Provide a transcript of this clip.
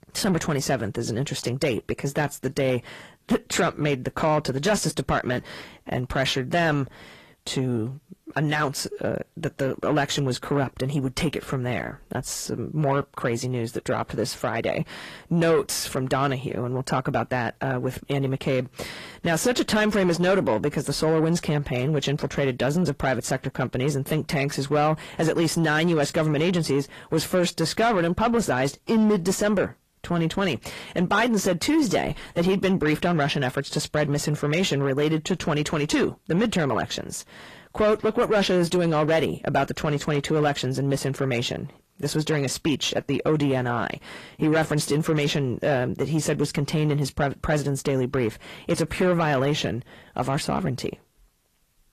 December 27th is an interesting date because that's the day that Trump made the call to the Justice Department and pressured them. To announce uh, that the election was corrupt and he would take it from there. That's some more crazy news that dropped this Friday. Notes from Donahue, and we'll talk about that uh, with Andy McCabe. Now, such a timeframe is notable because the SolarWinds campaign, which infiltrated dozens of private sector companies and think tanks as well as at least nine U.S. government agencies, was first discovered and publicized in mid December. 2020. And Biden said Tuesday that he'd been briefed on Russian efforts to spread misinformation related to 2022, the midterm elections. Quote, look what Russia is doing already about the 2022 elections and misinformation. This was during a speech at the ODNI. He referenced information uh, that he said was contained in his president's daily brief. It's a pure violation of our sovereignty.